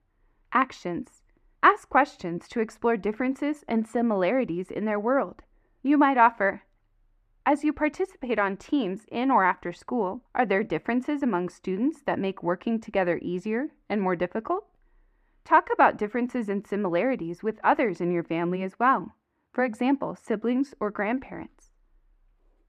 actions ask questions to explore differences and similarities in their world you might offer as you participate on teams in or after school are there differences among students that make working together easier and more difficult talk about differences and similarities with others in your family as well for example siblings or grandparents